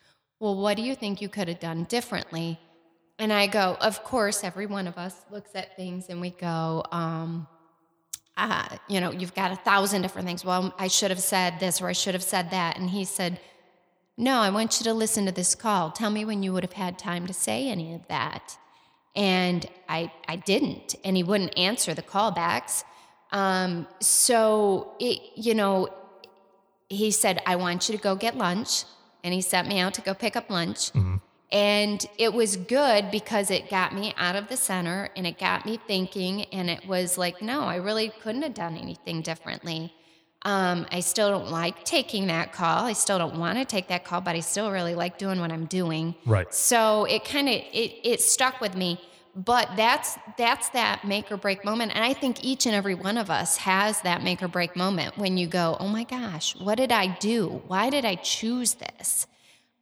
Well, what do you think you could have done differently? And I go. Of course, every one of us looks at things and we go. Ah, um, uh, you know, you've got a thousand different things. Well, I should have said this or I should have said that. And he said, No, I want you to listen to this call. Tell me when you would have had time to say any of that. And I, I didn't. And he wouldn't answer the callbacks. Um so it you know he said I want you to go get lunch and he sent me out to go pick up lunch mm-hmm. and it was good because it got me out of the center and it got me thinking and it was like no I really couldn't have done anything differently um I still don't like taking that call I still don't want to take that call but I still really like doing what I'm doing right so it kind of it it stuck with me but that's that's that make or break moment. And I think each and every one of us has that make or break moment when you go, Oh my gosh, what did I do? Why did I choose this?